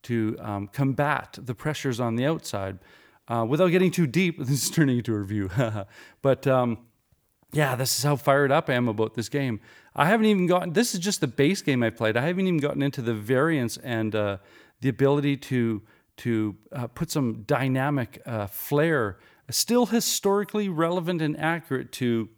to um, combat the pressures on the outside, uh, without getting too deep. This is turning into a review, but um, yeah, this is how fired up I am about this game. I haven't even gotten. This is just the base game I played. I haven't even gotten into the variants and uh, the ability to to uh, put some dynamic uh, flair. Still historically relevant and accurate to